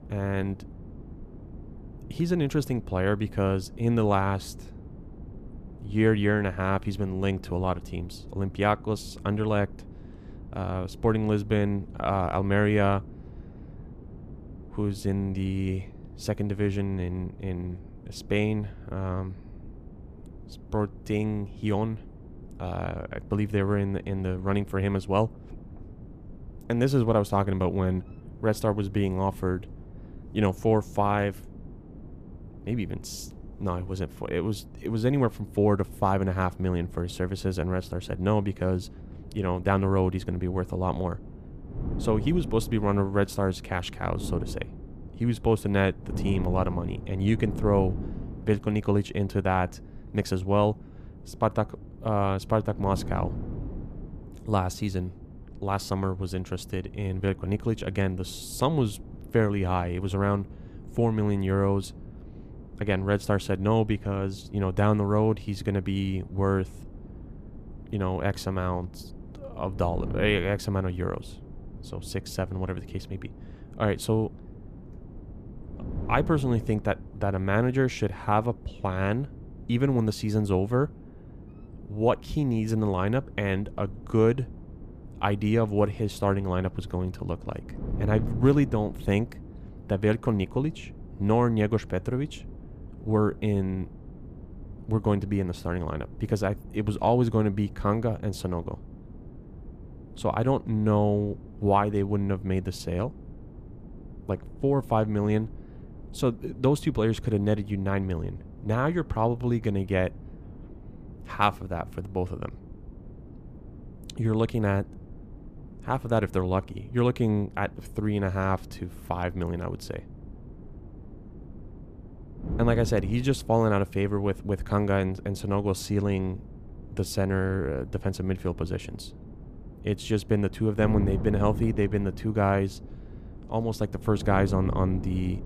And he's an interesting player because in the last year, year and a half, he's been linked to a lot of teams Olympiacos, Underlecht, uh, Sporting Lisbon, uh, Almeria, who's in the second division in, in Spain. Um, Sporting Hion. Uh, I believe they were in the, in the running for him as well. And this is what I was talking about when Red Star was being offered, you know, four or five, maybe even, no, it wasn't four. It was it was anywhere from four to five and a half million for his services. And Red Star said no, because, you know, down the road, he's going to be worth a lot more. So he was supposed to be one of Red Star's cash cows, so to say. He was supposed to net the team a lot of money. And you can throw Vilko Nikolic into that mix as well spartak uh spartak moscow last season last summer was interested in Velko nikolic again the sum was fairly high it was around 4 million euros again red star said no because you know down the road he's gonna be worth you know x amount of dollars x amount of euros so 6 7 whatever the case may be all right so i personally think that that a manager should have a plan even when the season's over, what he needs in the lineup and a good idea of what his starting lineup was going to look like. And I really don't think Daverko Nikolic nor Njegos Petrovic were in were going to be in the starting lineup because I it was always going to be Kanga and Sonogo. So I don't know why they wouldn't have made the sale, like four or five million. So those two players could have netted you nine million now you're probably going to get half of that for the both of them you're looking at half of that if they're lucky you're looking at three and a half to five million i would say and like i said he's just fallen out of favor with with kanga and, and Sonogo sealing the center uh, defensive midfield positions it's just been the two of them when they've been healthy they've been the two guys almost like the first guys on on the